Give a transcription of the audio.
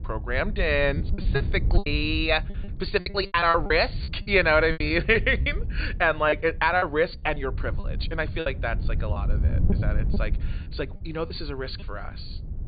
programmed in specifically specifically at our risk you know what i mean and like at our risk and your privilege and i feel like that's like a lot of it is that it's like it's like you know this is a risk for us